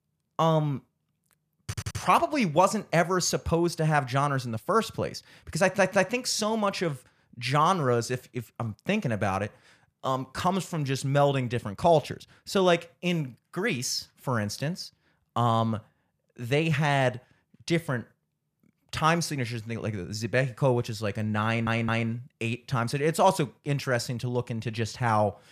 um, probably wasn't ever supposed to have genres in the first place because I think so much of genres, if, if I'm thinking about it. Um, comes from just melding different cultures. So, like in Greece, for instance, um, they had different time signatures, like the Zibekiko, which is like a nine, eight time. So it's also interesting to look into just how,